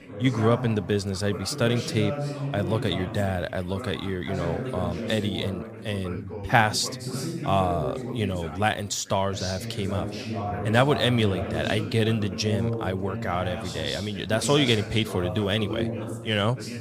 you grew up in the business I'd be studying tape I'd look at your dad i look at your you know um, Eddie and and past uh, you know Latin stars that have came up. And I would emulate that. I'd get in the gym. I work out every day. I mean, that's all you're getting paid for to do anyway, you know.